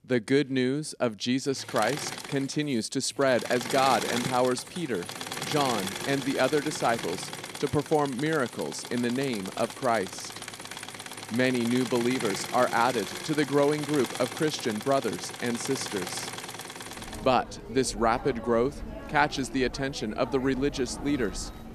The good news of Jesus Christ continues to spread as God empowers Peter, John, and the other disciples to perform miracles in the name of Christ. Many new believers are added to the growing group of Christian brothers and sisters. But this rapid growth catches the attention of the religious leaders